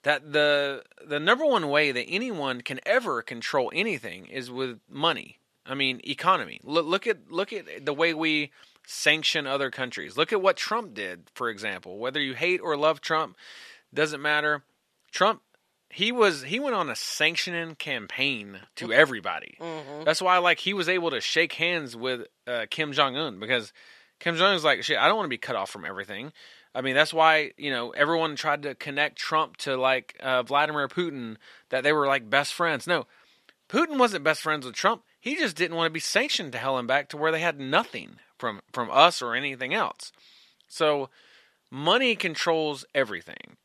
that the the number one way that anyone can ever control anything is with money. I mean, economy. L- look at look at the way we sanction other countries. Look at what Trump did, for example. Whether you hate or love Trump doesn't matter. Trump, he was he went on a sanctioning campaign to everybody. Mm-hmm. That's why like he was able to shake hands with uh, Kim Jong Un because Kim Jong Un was like shit, I don't want to be cut off from everything. I mean, that's why, you know, everyone tried to connect Trump to like uh, Vladimir Putin that they were like best friends. No. Putin wasn't best friends with Trump. He just didn't want to be sanctioned to hell and back to where they had nothing from from us or anything else. So Money controls everything.